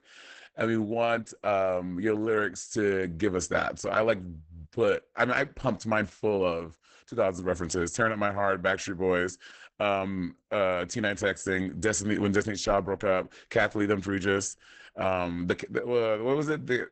and we want um your lyrics to give us that. So I like. But I mean I pumped mine full of two thousand references. Turn up my heart, Backstreet Boys, um, uh T9 Texting, Destiny when Destiny's Child broke up, Kathleen Dumped Regis, um, the, the uh, what was it?